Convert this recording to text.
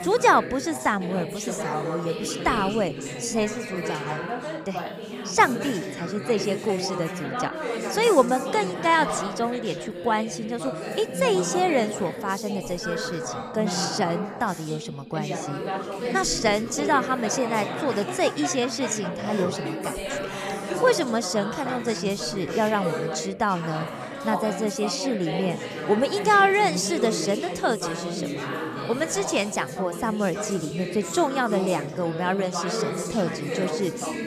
主角不是萨摩尔，不是扫罗，也不是大卫，谁是主角呢？上帝才是这些故事的主角，所以我们更应该要集中一点去关心，就是、说：诶，这一些人所发生的这些事情跟神到底有什么关系？那神知道他们现在做的这一些事情，他有什么感觉？为什么神看中这些事，要让我们知道呢？那在这些事里面，我们应该要认识的神的特质是什么？我们之前讲过，《萨姆耳记》里面最重要的两个，我们要认识神的特质，就是。